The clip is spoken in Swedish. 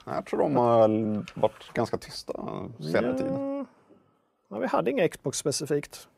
Jag tror de har varit ganska tysta senare ja. tiden. Nej, vi hade inget Xbox specifikt.